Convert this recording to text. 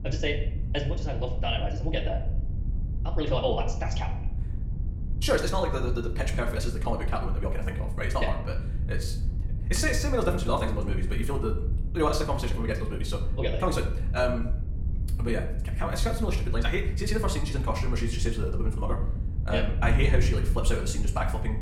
I'm just saying, as much as I love *Dark Knight Rises*, and we'll get there. I don't really feel like. Oh, that's that's Catwoman sure it's, it's not like the the, the the pitch perfect this is the comic book cat woman that we all kind of think of right it's not yeah. her but it's it's the same way those differences with other things in those movies but you feel that like the you know what this is a conversation for when we get to those movies so we'll get that coming yeah. soon um but yeah can't, can't, she's got some really stupid lines i hate see, see the first scene she's in costume where she's she saves the the woman from the mugger um yeah. i hate how she like flips out of the scene just back flipping